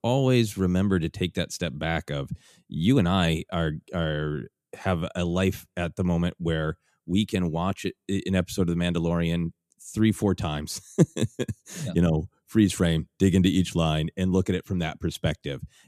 always remember to take that step back of you and I are are have a life at the moment where we can watch an episode of the Mandalorian 3 4 times. yeah. You know, freeze frame dig into each line and look at it from that perspective